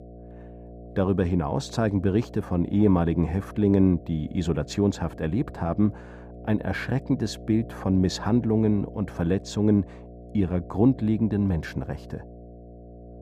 Darüber hinaus zeigen Berichte von ehemaligen Häftlingen, die isolationshaft erlebt haben, ein erschreckendes Bild von Misshandlungen und Verletzungen ihrer grundlegenden Menschenrechte.